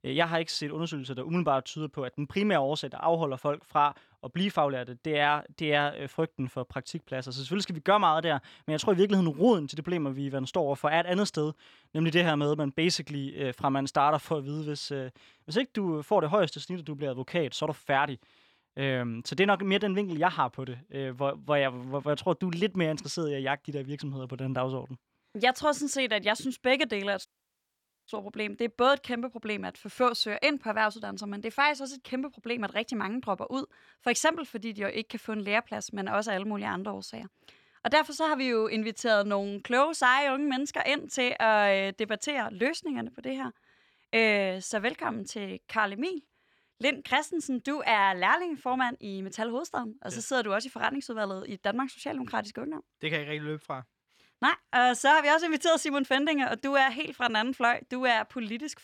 Jeg har ikke set undersøgelser, der umiddelbart tyder på, at den primære årsag, der afholder folk fra at blive faglærte, det er, det er frygten for praktikpladser. Så selvfølgelig skal vi gøre meget der, men jeg tror at i virkeligheden, roden til de problemer, vi står overfor, er et andet sted, nemlig det her med, at man basically, fra man starter, får at vide, at hvis ikke du får det højeste snit, at du bliver advokat, så er du færdig. Så det er nok mere den vinkel, jeg har på det, hvor, hvor, jeg, hvor jeg tror, du er lidt mere interesseret i at jagte de der virksomheder på den dagsorden. Jeg tror sådan set, at jeg synes at begge dele er et stort problem. Det er både et kæmpe problem at få få søger ind på erhvervsuddannelser, men det er faktisk også et kæmpe problem, at rigtig mange dropper ud. For eksempel fordi de jo ikke kan få en læreplads, men også alle mulige andre årsager. Og derfor så har vi jo inviteret nogle kloge, seje, unge mennesker ind til at debattere løsningerne på det her. Så velkommen til Karl Emil. Lind Christensen, du er lærlingformand i Metal og så ja. sidder du også i forretningsudvalget i Danmarks Socialdemokratiske Ungdom. Det kan jeg ikke rigtig løbe fra. Nej, og så har vi også inviteret Simon Fendinger, og du er helt fra den anden fløj. Du er politisk